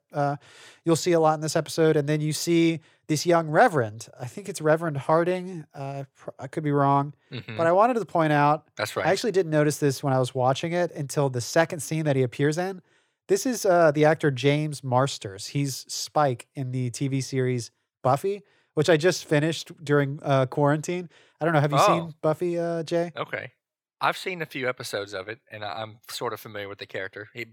uh you'll see a lot in this episode and then you see this young reverend, I think it's Reverend Harding. Uh, pr- I could be wrong, mm-hmm. but I wanted to point out That's right. I actually didn't notice this when I was watching it until the second scene that he appears in. This is uh, the actor James Marsters. He's Spike in the TV series Buffy, which I just finished during uh, quarantine. I don't know. Have you oh. seen Buffy, uh, Jay? Okay. I've seen a few episodes of it, and I'm sort of familiar with the character. He